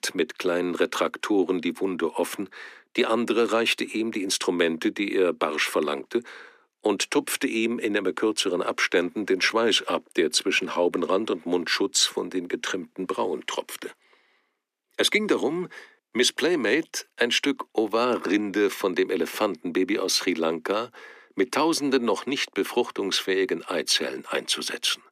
mit kleinen Retraktoren die Wunde offen, die andere reichte ihm die Instrumente, die er barsch verlangte, und tupfte ihm in immer kürzeren Abständen den Schweiß ab, der zwischen Haubenrand und Mundschutz von den getrimmten Brauen tropfte. Es ging darum, Miss Playmate, ein Stück Ovarrinde von dem Elefantenbaby aus Sri Lanka, mit tausenden noch nicht befruchtungsfähigen Eizellen einzusetzen.